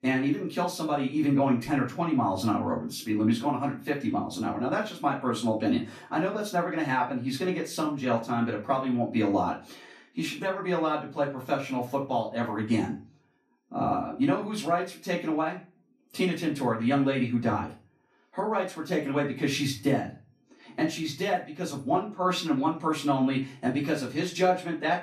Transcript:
And he didn't kill somebody even going ten or twenty miles an hour over the speed limit. He's going one hundred and fifty miles an hour. Now that's just my personal opinion. I know that's never going to happen. He's going to get some jail time, but it probably won't be a lot. He should never be allowed to play professional football ever again. Uh, you know whose rights were taken away? Tina Tintor, the young lady who died. Her rights were taken away because she's dead, and she's dead because of one person and one person only, and because of his judgment that